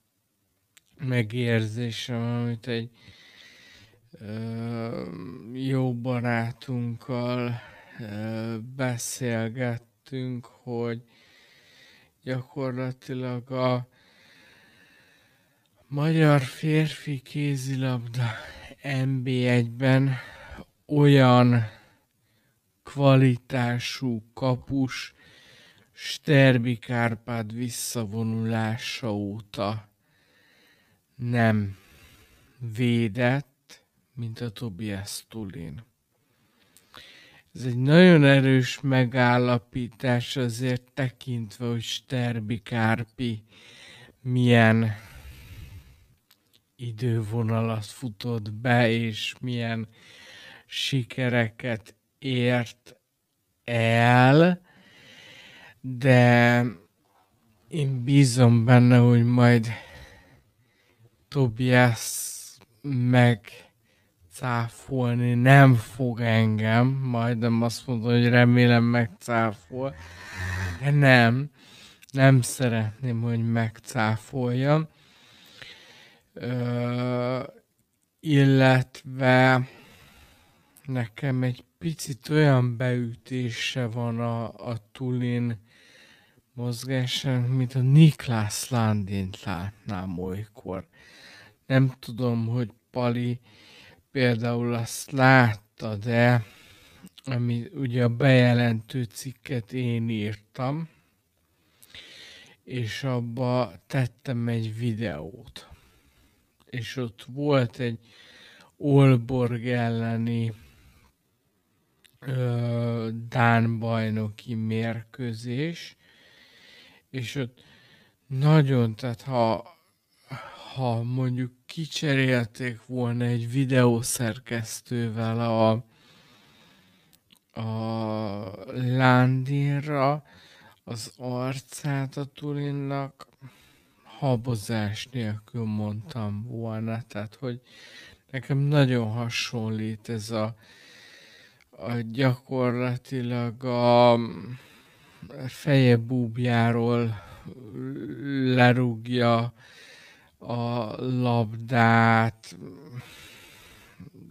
megérzésem, amit egy ö, jó barátunkkal ö, beszélgettünk, hogy gyakorlatilag a magyar férfi kézilabda mb 1 ben olyan kvalitású kapus Sterbi Kárpád visszavonulása óta nem védett, mint a Tobias Tulin. Ez egy nagyon erős megállapítás azért tekintve, hogy Sterbi Kárpi milyen idővonalat futott be, és milyen sikereket ért el, de én bízom benne, hogy majd Tobias megcáfolni nem fog engem, majdnem azt mondom, hogy remélem megcáfol, de nem, nem szeretném, hogy megcáfoljam, Ö, illetve nekem egy picit olyan beütése van a, a Tulin mozgásának, mint a niklas Landint látnám olykor. Nem tudom, hogy Pali például azt látta, de ami ugye a bejelentő cikket én írtam, és abba tettem egy videót. És ott volt egy Olborg elleni uh, Dán bajnoki mérkőzés, és ott nagyon, tehát ha, ha mondjuk kicserélték volna egy videószerkesztővel a, a Landinra az arcát a tulinnak, habozás nélkül mondtam volna. Tehát, hogy nekem nagyon hasonlít ez a, a gyakorlatilag a feje bubjáról lerúgja, a labdát,